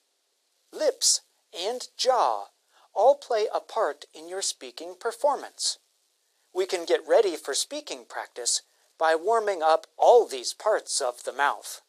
lips, and jaw. All play a part in your speaking performance. We can get ready for speaking practice by warming up all these parts of the mouth.